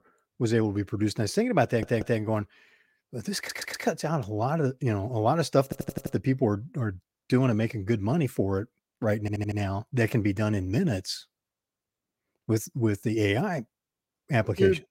was able to be produced. And I was thinking about that and going, but well, this cuts out a lot of you know a lot of stuff that people are are. Doing and making good money for it right now that can be done in minutes with with the AI